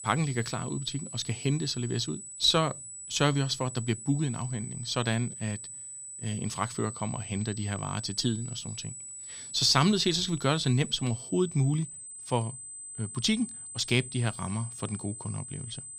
pakken ligger klar ud i butikken og skal hentes og leveres ud, så sørger vi også for, at der bliver booket en afhandling, sådan at en fragtfører kommer og henter de her varer til tiden og sådan ting. Så samlet set, så skal vi gøre det så nemt som overhovedet muligt for butikken og skabe de her rammer for den gode kundeoplevelse.